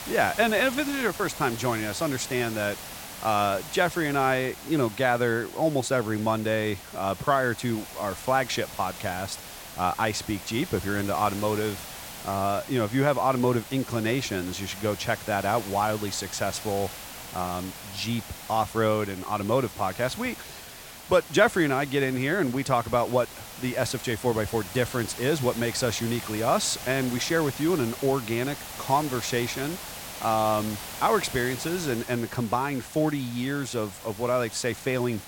Yeah, and and if this is your first time joining us, understand that uh, Jeffrey and I, you know, gather almost every Monday uh, prior to our flagship podcast. Uh, I speak Jeep. If you're into automotive. Uh, you know, if you have automotive inclinations, you should go check that out. Wildly successful um, Jeep off-road and automotive podcast. We, but Jeffrey and I get in here and we talk about what the SFJ four x four difference is, what makes us uniquely us, and we share with you in an organic conversation. Um, our experiences and, and the combined 40 years of, of what I like to say, failing